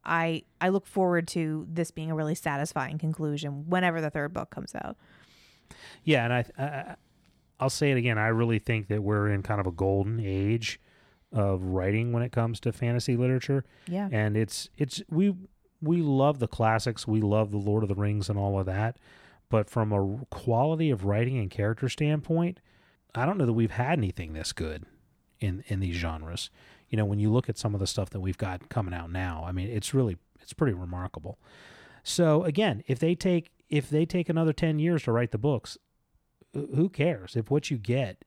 I I look forward to this being a really satisfying conclusion whenever the third book comes out yeah and I uh, I'll say it again I really think that we're in kind of a golden age of writing when it comes to fantasy literature yeah and it's it's we we love the classics we love the lord of the rings and all of that but from a quality of writing and character standpoint i don't know that we've had anything this good in, in these genres you know when you look at some of the stuff that we've got coming out now i mean it's really it's pretty remarkable so again if they take if they take another 10 years to write the books who cares if what you get